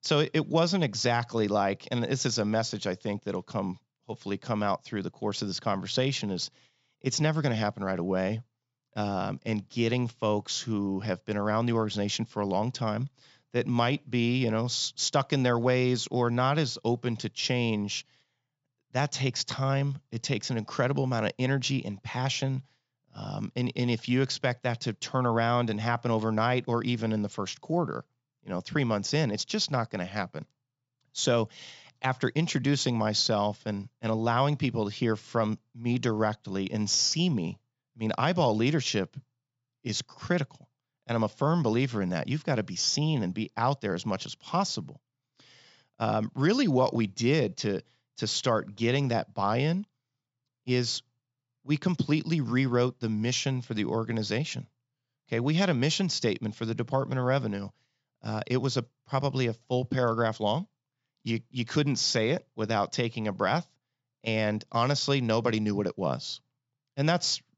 so it wasn't exactly like, and this is a message I think that'll come hopefully come out through the course of this conversation is, it's never going to happen right away. Um, and getting folks who have been around the organization for a long time that might be you know st- stuck in their ways or not as open to change, that takes time. It takes an incredible amount of energy and passion. Um, and, and if you expect that to turn around and happen overnight or even in the first quarter, you know, three months in, it's just not going to happen. So after introducing myself and, and allowing people to hear from me directly and see me, I mean, eyeball leadership is critical, and I'm a firm believer in that. You've got to be seen and be out there as much as possible. Um, really, what we did to to start getting that buy-in is we completely rewrote the mission for the organization. Okay, we had a mission statement for the Department of Revenue. Uh, it was a probably a full paragraph long. You you couldn't say it without taking a breath, and honestly, nobody knew what it was, and that's